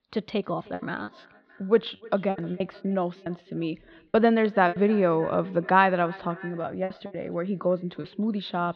to take off their mask. Which again, makes no sense to me. But then there's that video of the guy that I was talking about yesterday where he goes into a smoothie